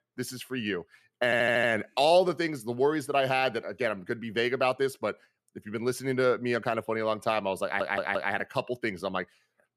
this is for you and all the things the worries that i had that again i'm going to be vague about this but if you've been listening to me i'm kind of funny a long time i was like i had a couple things i'm like